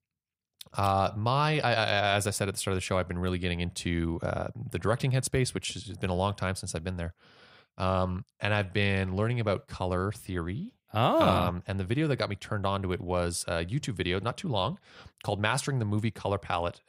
Uh, my, I, I, as I said at the start of the show, I've been really getting into uh, the directing headspace, which has been a long time since I've been there. Um, and I've been learning about color theory. Oh. Um, and the video that got me turned on to it was a YouTube video, not too long, called Mastering the Movie Color Palette.